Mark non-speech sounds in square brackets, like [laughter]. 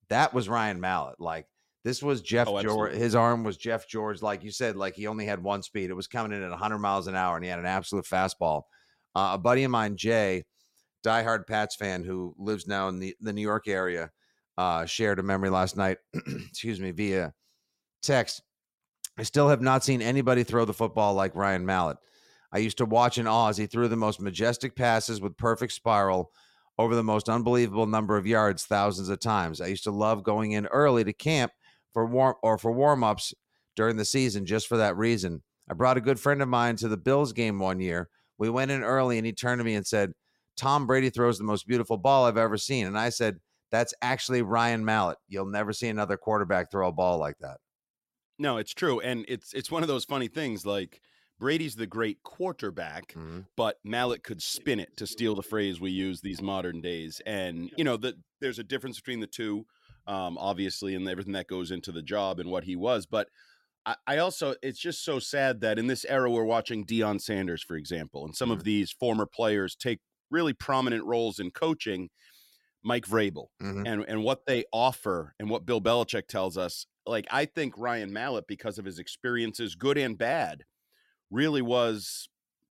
that was Ryan Mallett. Like this was Jeff oh, George. His arm was Jeff George. Like you said, like he only had one speed. It was coming in at hundred miles an hour, and he had an absolute fastball. Uh, a buddy of mine, Jay, diehard Pats fan who lives now in the, the New York area. Uh, shared a memory last night, [clears throat] excuse me, via text. I still have not seen anybody throw the football like Ryan Mallett. I used to watch in awe as he threw the most majestic passes with perfect spiral over the most unbelievable number of yards, thousands of times. I used to love going in early to camp for warm or for warmups during the season, just for that reason. I brought a good friend of mine to the Bills game one year. We went in early, and he turned to me and said, "Tom Brady throws the most beautiful ball I've ever seen," and I said. That's actually Ryan Mallett. You'll never see another quarterback throw a ball like that. No, it's true, and it's it's one of those funny things. Like Brady's the great quarterback, mm-hmm. but Mallett could spin it to steal the phrase we use these modern days. And you know that there's a difference between the two, um, obviously, and everything that goes into the job and what he was. But I, I also it's just so sad that in this era we're watching Dion Sanders, for example, and some mm-hmm. of these former players take really prominent roles in coaching. Mike Vrabel mm-hmm. and, and what they offer and what Bill Belichick tells us. Like, I think Ryan Mallet, because of his experiences, good and bad really was